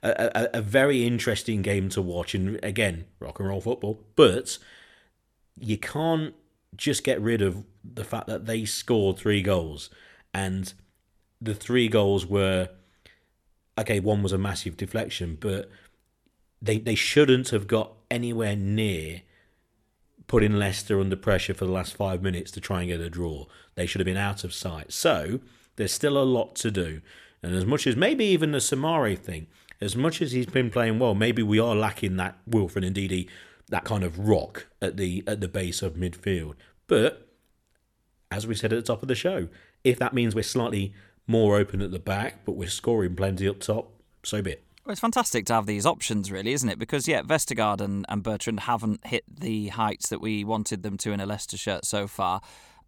a, a, a very interesting game to watch and again, rock and roll football. But you can't just get rid of the fact that they scored three goals and the three goals were okay, one was a massive deflection, but they they shouldn't have got anywhere near putting Leicester under pressure for the last five minutes to try and get a draw. They should have been out of sight. So there's still a lot to do, and as much as maybe even the Samari thing, as much as he's been playing well, maybe we are lacking that Wilfred and Didi, that kind of rock at the at the base of midfield. But as we said at the top of the show, if that means we're slightly more open at the back, but we're scoring plenty up top, so be it. Well, it's fantastic to have these options, really, isn't it? Because yet yeah, Vestergaard and, and Bertrand haven't hit the heights that we wanted them to in a Leicester shirt so far.